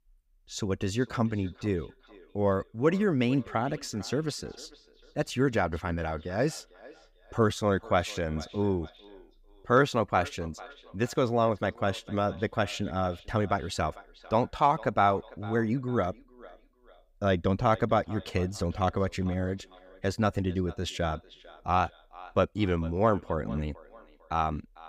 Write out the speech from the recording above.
So what does your company do? or what are your main products and services? That's your job to find that out, guys. Personal questions, ooh, personal questions. This goes along with my question uh, the question of tell me about yourself. Don't talk about where you grew up. Like don't talk about your kids, Don't talk about your marriage. Has nothing to do with this job. Uh, but even more importantly, um,